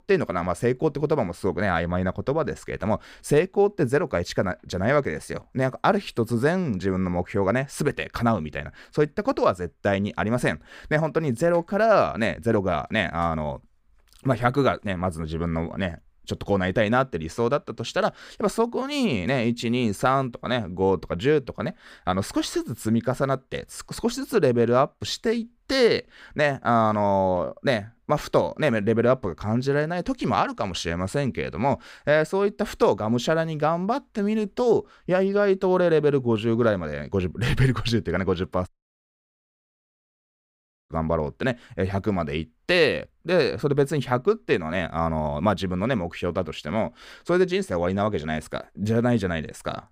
ていうのかなまあ、成功って言葉もすごくね、曖昧な言葉ですけれども、成功って0か1かな、じゃないわけですよ。ね、ある日突然自分の目標がね、すべて叶うみたいな、そういったことは絶対にありません。ね、本当に0からね、0がね、あの、まあ、100がね、まずの自分のね、ちょっとこうなりたいなって理想だったとしたら、やっぱそこにね、1、2、3とかね、5とか10とかね、あの少しずつ積み重なって、少しずつレベルアップしていって、でね、あのー、ね、ま、あふと、ね、レベルアップが感じられない時もあるかもしれませんけれども、えー、そういったふと、がむしゃらに頑張ってみると、いや、意外と俺レベル50ぐらいまで、50レベル50っていうかと頑張ろうってね、100まで行って、で、それ別に100っていうのね、あのー、まあ、自分のね、目標だとしても、それで人生終わりなわけじゃないですか、じゃないじゃないですか